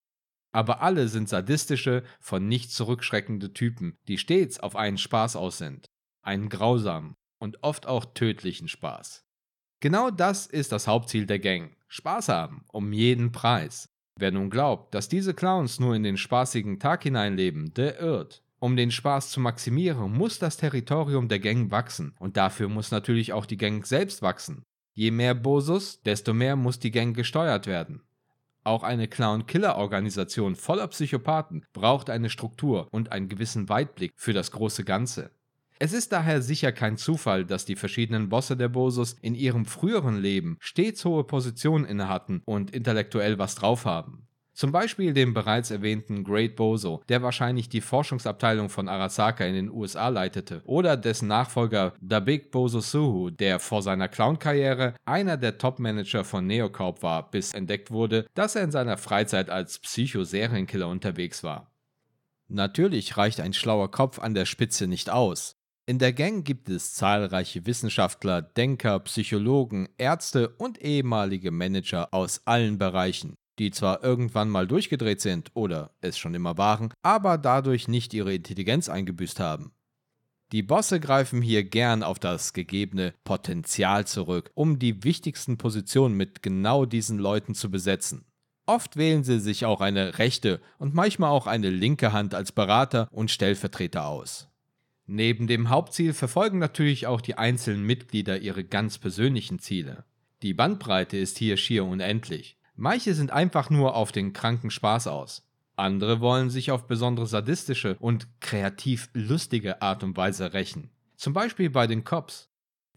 Aber alle sind sadistische, von nicht zurückschreckende Typen, die stets auf einen Spaß aus sind. Einen grausamen und oft auch tödlichen Spaß. Genau das ist das Hauptziel der Gang: Spaß haben um jeden Preis. Wer nun glaubt, dass diese Clowns nur in den spaßigen Tag hineinleben, der irrt. Um den Spaß zu maximieren, muss das Territorium der Gang wachsen und dafür muss natürlich auch die Gang selbst wachsen. Je mehr Bosus, desto mehr muss die Gang gesteuert werden. Auch eine Clown-Killer-Organisation voller Psychopathen braucht eine Struktur und einen gewissen Weitblick für das große Ganze. Es ist daher sicher kein Zufall, dass die verschiedenen Bosse der Bosos in ihrem früheren Leben stets hohe Positionen innehatten und intellektuell was drauf haben. Zum Beispiel den bereits erwähnten Great Bozo, der wahrscheinlich die Forschungsabteilung von Arasaka in den USA leitete, oder dessen Nachfolger Da Big Bozo Suhu, der vor seiner Clown-Karriere einer der Top-Manager von Neocorp war, bis entdeckt wurde, dass er in seiner Freizeit als Psycho-Serienkiller unterwegs war. Natürlich reicht ein schlauer Kopf an der Spitze nicht aus. In der Gang gibt es zahlreiche Wissenschaftler, Denker, Psychologen, Ärzte und ehemalige Manager aus allen Bereichen, die zwar irgendwann mal durchgedreht sind oder es schon immer waren, aber dadurch nicht ihre Intelligenz eingebüßt haben. Die Bosse greifen hier gern auf das gegebene Potenzial zurück, um die wichtigsten Positionen mit genau diesen Leuten zu besetzen. Oft wählen sie sich auch eine rechte und manchmal auch eine linke Hand als Berater und Stellvertreter aus. Neben dem Hauptziel verfolgen natürlich auch die einzelnen Mitglieder ihre ganz persönlichen Ziele. Die Bandbreite ist hier schier unendlich. Manche sind einfach nur auf den kranken Spaß aus, andere wollen sich auf besondere sadistische und kreativ lustige Art und Weise rächen, zum Beispiel bei den Cops.